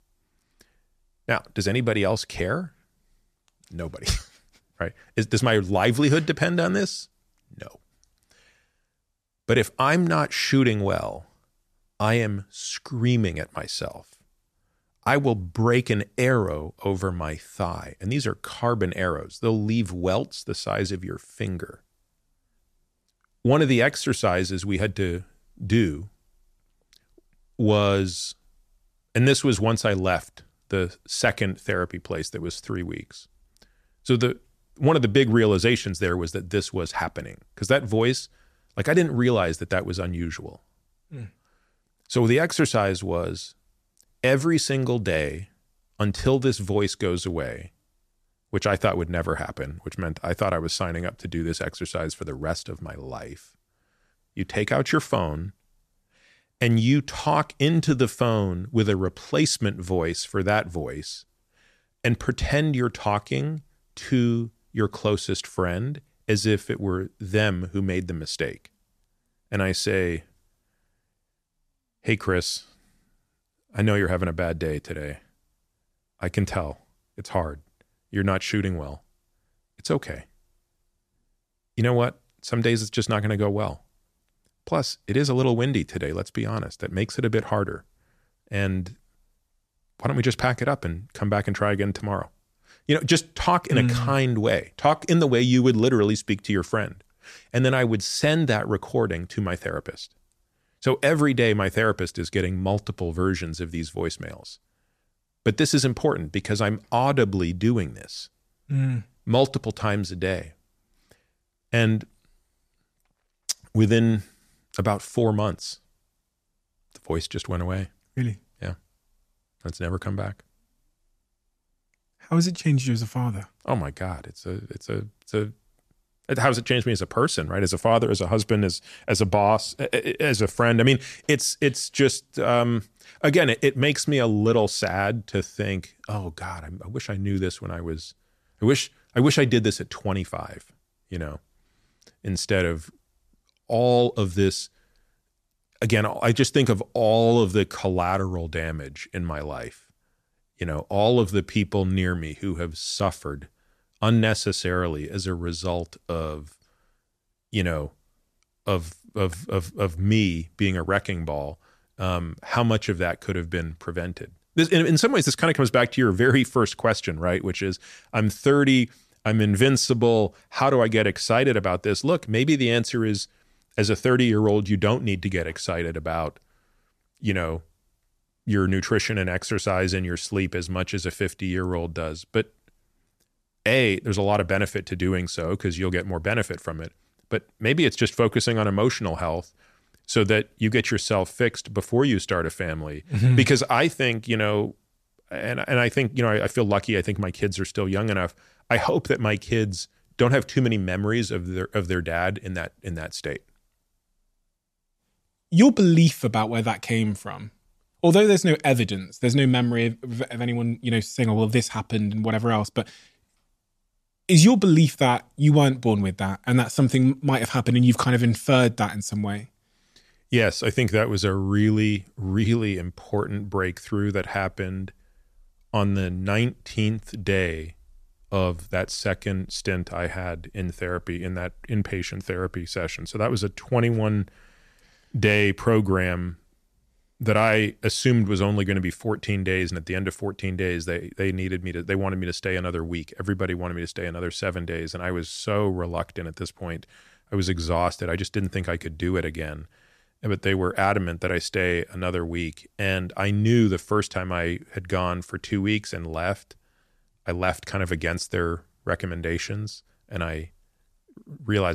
Now, does anybody else care? Nobody, right? Is, does my livelihood depend on this? No. But if I'm not shooting well, I am screaming at myself. I will break an arrow over my thigh and these are carbon arrows they'll leave welts the size of your finger. One of the exercises we had to do was and this was once I left the second therapy place that was 3 weeks. So the one of the big realizations there was that this was happening because that voice like I didn't realize that that was unusual. Mm. So the exercise was Every single day until this voice goes away, which I thought would never happen, which meant I thought I was signing up to do this exercise for the rest of my life, you take out your phone and you talk into the phone with a replacement voice for that voice and pretend you're talking to your closest friend as if it were them who made the mistake. And I say, Hey, Chris. I know you're having a bad day today. I can tell it's hard. You're not shooting well. It's okay. You know what? Some days it's just not going to go well. Plus, it is a little windy today. Let's be honest. That makes it a bit harder. And why don't we just pack it up and come back and try again tomorrow? You know, just talk in mm. a kind way. Talk in the way you would literally speak to your friend. And then I would send that recording to my therapist. So every day, my therapist is getting multiple versions of these voicemails. But this is important because I'm audibly doing this Mm. multiple times a day. And within about four months, the voice just went away. Really? Yeah. It's never come back. How has it changed you as a father? Oh my God! It's a it's a it's a. how has it changed me as a person, right? As a father, as a husband, as as a boss, as a friend. I mean, it's it's just um, again, it, it makes me a little sad to think. Oh God, I, I wish I knew this when I was. I wish I wish I did this at twenty five. You know, instead of all of this. Again, I just think of all of the collateral damage in my life. You know, all of the people near me who have suffered unnecessarily as a result of you know of of of, of me being a wrecking ball um, how much of that could have been prevented this in, in some ways this kind of comes back to your very first question right which is i'm 30 i'm invincible how do i get excited about this look maybe the answer is as a 30 year old you don't need to get excited about you know your nutrition and exercise and your sleep as much as a 50 year old does but a, there's a lot of benefit to doing so because you'll get more benefit from it. But maybe it's just focusing on emotional health so that you get yourself fixed before you start a family. Mm-hmm. Because I think you know, and and I think you know, I, I feel lucky. I think my kids are still young enough. I hope that my kids don't have too many memories of their of their dad in that in that state. Your belief about where that came from, although there's no evidence, there's no memory of, of, of anyone you know saying, "Oh, well, this happened" and whatever else, but. Is your belief that you weren't born with that and that something might have happened and you've kind of inferred that in some way? Yes, I think that was a really, really important breakthrough that happened on the 19th day of that second stint I had in therapy, in that inpatient therapy session. So that was a 21 day program that i assumed was only going to be 14 days and at the end of 14 days they they needed me to they wanted me to stay another week everybody wanted me to stay another 7 days and i was so reluctant at this point i was exhausted i just didn't think i could do it again and, but they were adamant that i stay another week and i knew the first time i had gone for 2 weeks and left i left kind of against their recommendations and i